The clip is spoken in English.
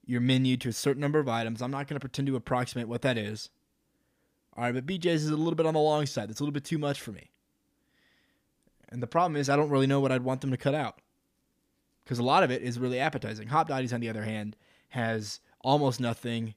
your menu to a certain number of items. I'm not going to pretend to approximate what that is. All right, but BJ's is a little bit on the long side. That's a little bit too much for me. And the problem is, I don't really know what I'd want them to cut out. Because a lot of it is really appetizing. Hot Doddies, on the other hand, has almost nothing,